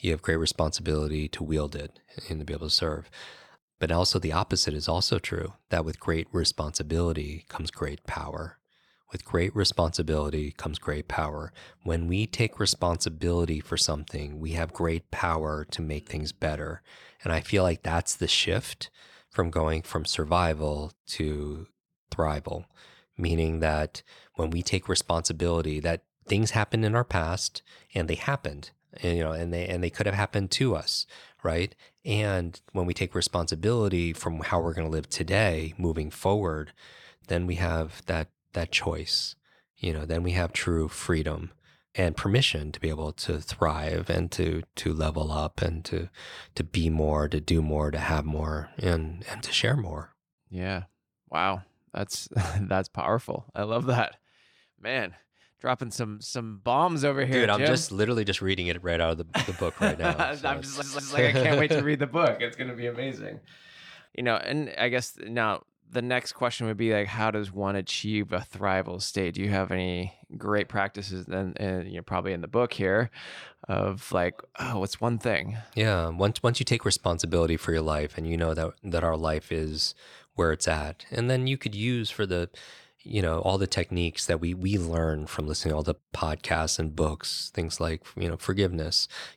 you have great responsibility to wield it and to be able to serve. But also, the opposite is also true that with great responsibility comes great power. With great responsibility comes great power. When we take responsibility for something, we have great power to make things better. And I feel like that's the shift from going from survival to thrival, meaning that when we take responsibility, that things happened in our past and they happened, and, you know, and they and they could have happened to us, right? And when we take responsibility from how we're going to live today, moving forward, then we have that that choice you know then we have true freedom and permission to be able to thrive and to to level up and to to be more to do more to have more and and to share more yeah wow that's that's powerful i love that man dropping some some bombs over dude, here dude i'm Jim. just literally just reading it right out of the, the book right now so. i'm just like i can't wait to read the book it's gonna be amazing you know and i guess now the next question would be like, how does one achieve a thrival state? Do you have any great practices then you know, probably in the book here of like, oh, what's one thing? Yeah. Once once you take responsibility for your life and you know that that our life is where it's at, and then you could use for the, you know, all the techniques that we we learn from listening to all the podcasts and books, things like you know, forgiveness,